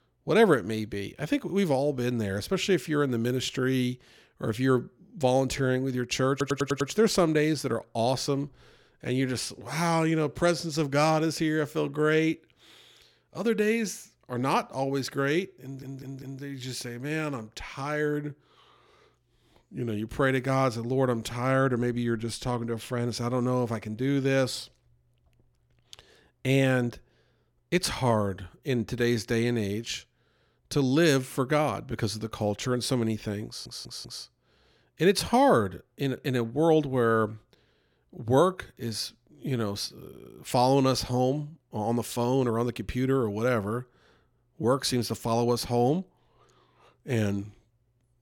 whatever it may be? I think we've all been there, especially if you're in the ministry or if you're volunteering with your church. There There's some days that are awesome and you're just wow, you know, presence of God is here, I feel great. Other days are not always great, and they just say, "Man, I'm tired." You know, you pray to God, "Say, Lord, I'm tired," or maybe you're just talking to a friend, and say, "I don't know if I can do this." And it's hard in today's day and age to live for God because of the culture and so many things. And it's hard in in a world where work is you know following us home on the phone or on the computer or whatever. Work seems to follow us home, and